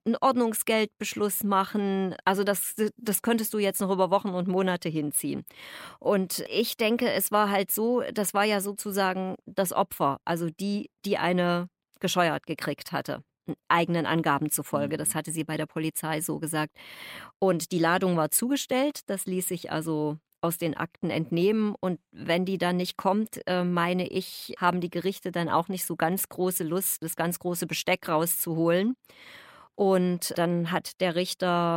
Ordnungsgeldbeschluss machen. Also das, das könntest du jetzt noch über Wochen und Monate hinziehen. Und ich denke, es war halt so, das war ja sozusagen das Opfer. Also die, die eine gescheuert gekriegt hatte. Eigenen Angaben zufolge. Das hatte sie bei der Polizei so gesagt. Und die Ladung war zugestellt. Das ließ sich also aus den Akten entnehmen und wenn die dann nicht kommt, meine ich, haben die Gerichte dann auch nicht so ganz große Lust, das ganz große Besteck rauszuholen. Und dann hat der Richter